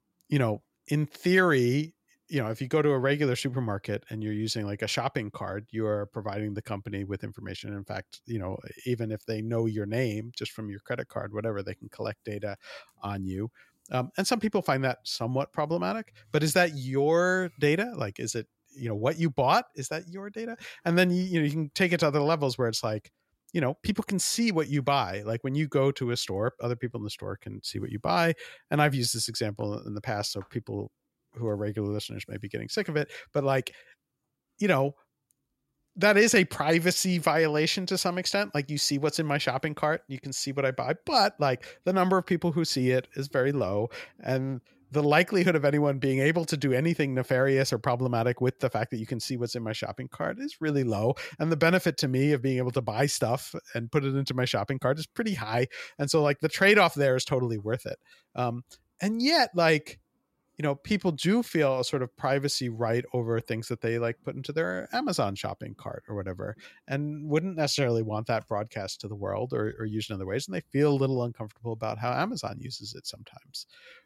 you know in theory you know if you go to a regular supermarket and you're using like a shopping card you are providing the company with information in fact you know even if they know your name just from your credit card whatever they can collect data on you um, and some people find that somewhat problematic but is that your data like is it you know what you bought is that your data and then you, you know you can take it to other levels where it's like you know people can see what you buy like when you go to a store other people in the store can see what you buy and i've used this example in the past so people who are regular listeners may be getting sick of it but like you know that is a privacy violation to some extent like you see what's in my shopping cart you can see what i buy but like the number of people who see it is very low and the likelihood of anyone being able to do anything nefarious or problematic with the fact that you can see what's in my shopping cart is really low and the benefit to me of being able to buy stuff and put it into my shopping cart is pretty high and so like the trade off there is totally worth it um and yet like you know people do feel a sort of privacy right over things that they like put into their amazon shopping cart or whatever and wouldn't necessarily want that broadcast to the world or, or used in other ways and they feel a little uncomfortable about how amazon uses it sometimes